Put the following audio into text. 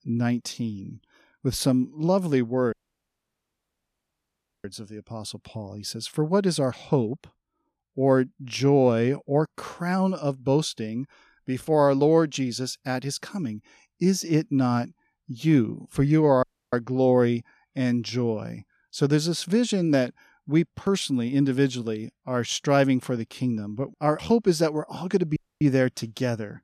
19, with some lovely words of the Apostle Paul, he says, For what is our hope or joy or crown of boasting before our Lord Jesus at his coming? Is it not you? For you are our glory and joy. So there's this vision that we personally, individually, are striving for the kingdom. But our hope is that we're all going to be there together.